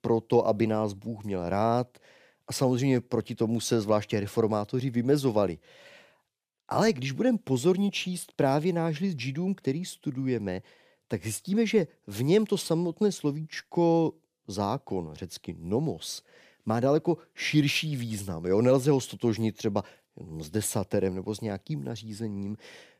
pro to, aby nás Bůh měl rád. A samozřejmě proti tomu se zvláště reformátoři vymezovali. Ale když budeme pozorně číst právě náš list židům, který studujeme, tak zjistíme, že v něm to samotné slovíčko zákon, řecky nomos, má daleko širší význam. Jo? Nelze ho stotožnit třeba s desaterem nebo s nějakým nařízením.